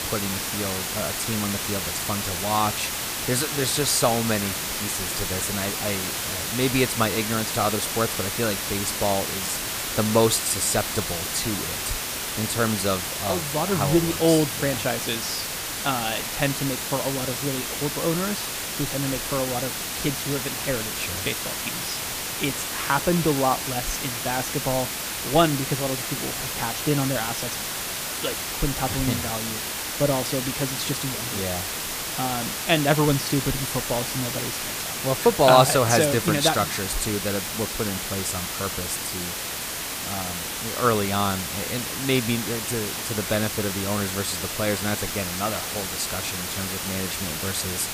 putting a field, a team on the field that's fun to watch. There's there's just so many pieces to this, and I I uh, maybe it's my ignorance to other sports, but I feel like baseball is the most susceptible to it in terms of, of a lot of how really old yeah. franchises. Uh, tend to make for a lot of really old owners who tend to make for a lot of kids who have inherited sure. baseball teams. It's happened a lot less in basketball. One, because a lot of those people have cashed in on their assets, like quintupling yeah. in value, but also because it's just a younger yeah. league, um, and everyone's stupid in football, so nobody stands out. Well, football also uh, has so, different you know, that- structures too that were put in place on purpose to. Um, early on and maybe to, to the benefit of the owners versus the players and that's again another whole discussion in terms of management versus